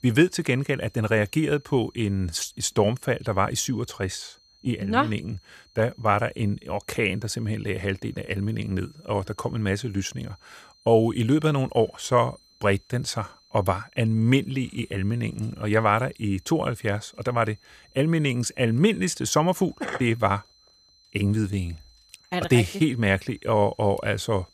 Vi ved til gengæld, at den reagerede på en stormfald, der var i 67 i almeningen. Nå. Der var der en orkan, der simpelthen lagde halvdelen af almeningen ned, og der kom en masse lysninger. Og i løbet af nogle år, så bredte den sig og var almindelig i almeningen. Og jeg var der i 72, og der var det Almeningens almindeligste sommerfugl det var. Det og Det er rigtigt? helt mærkeligt, og, og altså.